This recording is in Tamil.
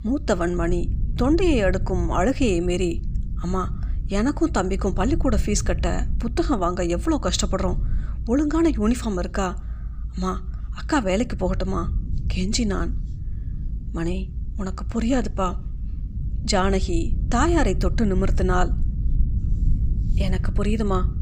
மூத்தவன் மணி தொண்டையை அடுக்கும் அழுகையை மீறி அம்மா எனக்கும் தம்பிக்கும் பள்ளிக்கூட ஃபீஸ் கட்ட புத்தகம் வாங்க எவ்வளோ கஷ்டப்படுறோம் ஒழுங்கான யூனிஃபார்ம் இருக்கா அம்மா அக்கா வேலைக்கு போகட்டுமா கெஞ்சி நான் மணி உனக்கு புரியாதுப்பா ஜானகி தாயாரை தொட்டு நிமிர்த்தினாள் எனக்கு புரியுதுமா